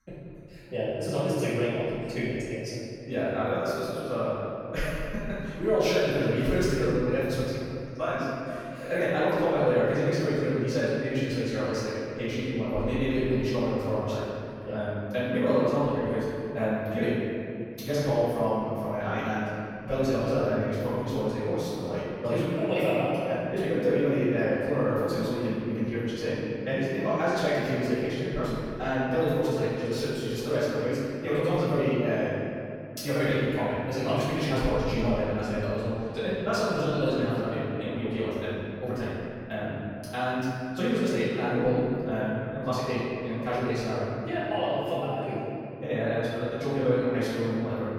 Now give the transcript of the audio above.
yeah, no, this was a this was a great like two minutes of the episode. Yeah, no, that, that's that's this was a. We're all shit individually, but you put us together, then we're the effing space girls. That is, and again, I love the call back later because it makes it very clear that when he says maybe she's a space girl, it's like, hey, she can be one of us. Maybe we'll yeah. be stronger with her on our side. Yeah. Um, and meanwhile, though, there's another plot here because um, Huey gets a call from from uh, Annie and. Billy's like, "Oh, who's that then?" And he makes him fuck over his phone, and he's like, "Oh, it's Starlight." Well, so he's, you better bloody phone her back. Yeah, here's what you're gonna do: you're gonna uh, clone her, her phone signal so we can we can hear everything she's saying. And he's and uh, as expected, Hughie's like, "Hey, she's a good person." And Billy, of course, is like, "She's a soups, She's just like the rest of them." You know, he's you know it comes off as a very. Uh, you know, very bigoted comment. It's like, no, yeah. just because she has powers, she's one of them, and that's the end of it. There's no. To- and that's something, presumably, that Billy's going to have to learn to, you know, be okay with and in- over time. Um, hmm. And so here he goes on this date, and they go bowling, um, you know, classic date, you know, casual date scenario. Yeah, a lot of little fun banter between them. Yeah, yeah. Uh, so they're, they're joking about, you know, high school and, and whatever, and